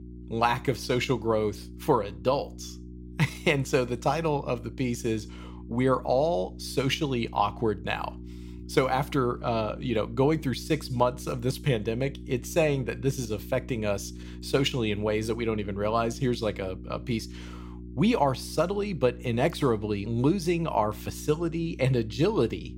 Lack of social growth for adults, and so the title of the piece is "We're All Socially Awkward Now." So after uh, you know going through six months of this pandemic, it's saying that this is affecting us socially in ways that we don't even realize. Here's like a, a piece: we are subtly but inexorably losing our facility and agility